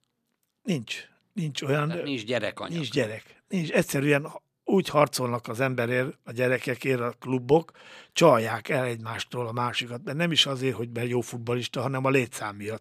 nincs. Nincs olyan... Nincs gyerek, nincs gyerek Nincs gyerek. Egyszerűen úgy harcolnak az emberért, a gyerekekért, a klubok, csalják el egymástól a másikat, mert nem is azért, hogy be jó futbalista, hanem a létszám